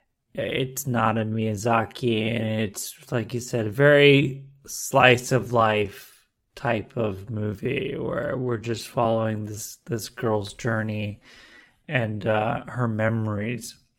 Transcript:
it's not a Miyazaki, and it's like you said, a very slice of life type of movie where we're just following this this girl's journey and uh her memories,